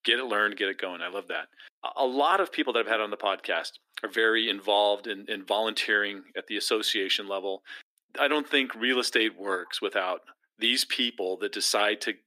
get it learned, get it going. I love that. A lot of people that I've had on the podcast are very involved in in volunteering at the association level. I don't think real estate works without these people that decide to